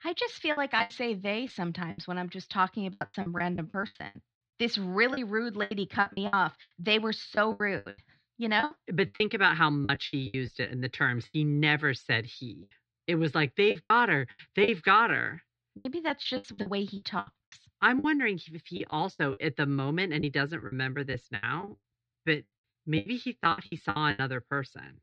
I just feel like I say they sometimes when I'm just talking about some random person. This really rude lady cut me off. They were so rude, you know? But think about how much he used it in the terms he never said he. It was like, they've got her. They've got her. Maybe that's just the way he talks. I'm wondering if he also, at the moment, and he doesn't remember this now, but maybe he thought he saw another person,